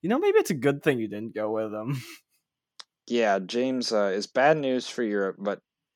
"You know, maybe it's a good thing you didn't go with them." Yeah, James uh, is bad news for Europe, but